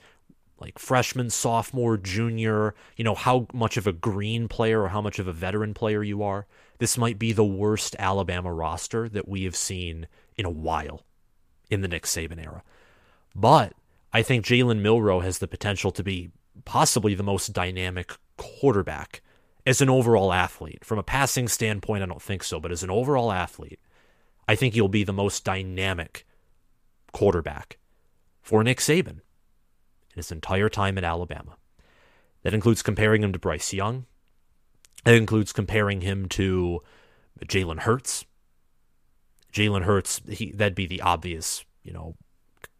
like freshman, sophomore, junior, you know, how much of a green player or how much of a veteran player you are, this might be the worst Alabama roster that we have seen in a while in the Nick Saban era. But I think Jalen Milro has the potential to be possibly the most dynamic quarterback as an overall athlete. From a passing standpoint, I don't think so. But as an overall athlete, I think he'll be the most dynamic quarterback for Nick Saban in his entire time at Alabama. That includes comparing him to Bryce Young, that includes comparing him to Jalen Hurts. Jalen Hurts, he, that'd be the obvious, you know.